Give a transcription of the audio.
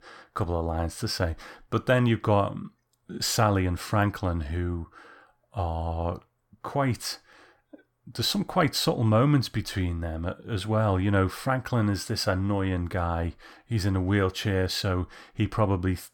couple of lines to say. But then you've got Sally and Franklin who are quite. There's some quite subtle moments between them as well. You know, Franklin is this annoying guy. He's in a wheelchair, so he probably